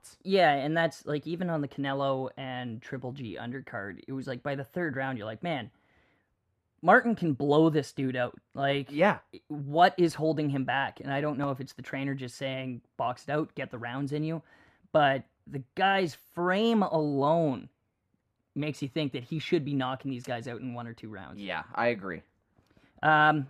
Yeah, and that's like even on the Canelo and Triple G undercard. It was like by the 3rd round you're like, "Man, Martin can blow this dude out." Like, yeah. "What is holding him back?" And I don't know if it's the trainer just saying, "Boxed out, get the rounds in you." But the guy's frame alone makes you think that he should be knocking these guys out in one or two rounds. Yeah, I agree. Um,